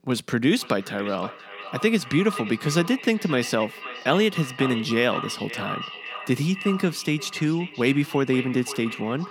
was produced by Tyrell. I think it's beautiful because I did think to myself, Elliot has been in jail this whole time. Did he think of stage two way before they even did stage one?